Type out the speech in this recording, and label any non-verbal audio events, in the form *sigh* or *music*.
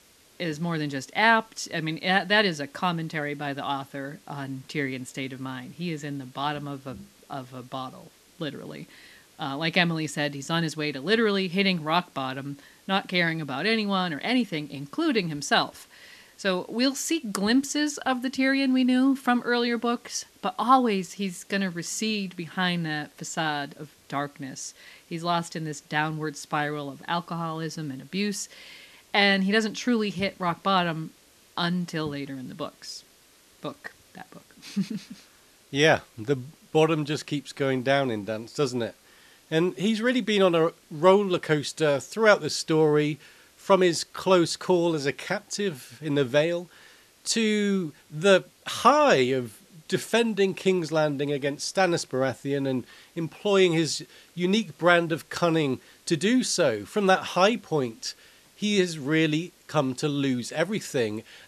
is more than just apt. I mean that is a commentary by the author on Tyrion's state of mind. He is in the bottom of a of a bottle, literally. Uh, Like Emily said, he's on his way to literally hitting rock bottom, not caring about anyone or anything, including himself. So, we'll see glimpses of the Tyrion we knew from earlier books, but always he's going to recede behind that facade of darkness. He's lost in this downward spiral of alcoholism and abuse, and he doesn't truly hit rock bottom until later in the books. Book, that book. *laughs* yeah, the bottom just keeps going down in Dance, doesn't it? And he's really been on a roller coaster throughout the story. From his close call as a captive in the Vale to the high of defending King's Landing against Stannis Baratheon and employing his unique brand of cunning to do so. From that high point, he has really come to lose everything,